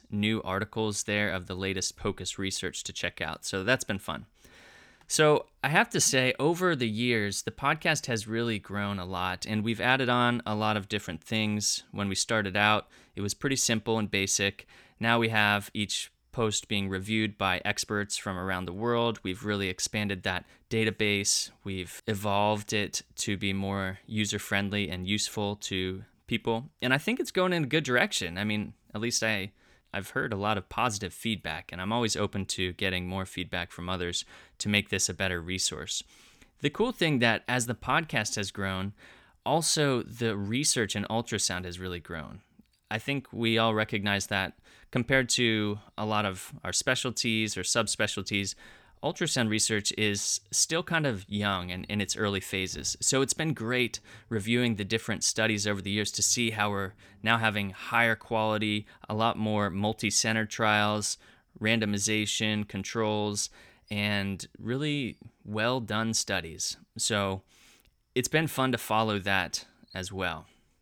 new articles there of the latest pocus research to check out so that's been fun So, I have to say, over the years, the podcast has really grown a lot and we've added on a lot of different things. When we started out, it was pretty simple and basic. Now we have each post being reviewed by experts from around the world. We've really expanded that database. We've evolved it to be more user friendly and useful to people. And I think it's going in a good direction. I mean, at least I. I've heard a lot of positive feedback and I'm always open to getting more feedback from others to make this a better resource. The cool thing that as the podcast has grown, also the research in ultrasound has really grown. I think we all recognize that compared to a lot of our specialties or subspecialties Ultrasound research is still kind of young and in its early phases. So it's been great reviewing the different studies over the years to see how we're now having higher quality, a lot more multi center trials, randomization controls, and really well done studies. So it's been fun to follow that as well.